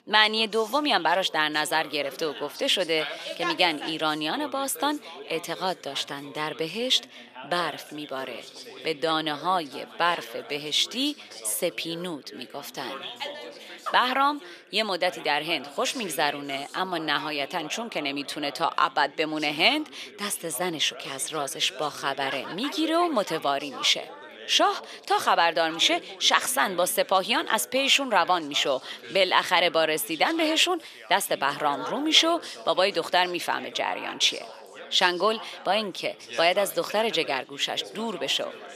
معنی دومی هم براش در نظر گرفته و گفته شده که میگن ایرانیان باستان اعتقاد داشتن در بهشت برف میباره به دانه های برف بهشتی سپینود میگفتن بهرام یه مدتی در هند خوش میگذرونه اما نهایتا چون که نمیتونه تا ابد بمونه هند دست زنشو که از رازش با خبره میگیره و متواری میشه شاه تا خبردار میشه شخصا با سپاهیان از پیشون روان میشه بالاخره با رسیدن بهشون دست بهرام رو میشه بابای دختر میفهمه جریان چیه شنگل با اینکه باید از دختر جگرگوشش دور بشه و